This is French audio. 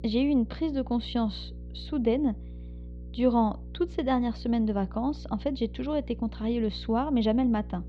j'ai eu une prise de conscience soudaine. Durant toutes ces dernières semaines de vacances, en fait j'ai toujours été contrariée le soir, mais jamais le matin.